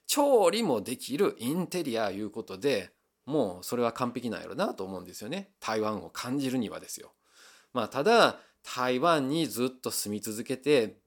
調理もできるインテリアいうことでもうそれは完璧なんやろうなと思うんですよね台湾を感じるにはですよまあただ台湾にずっと住み続けて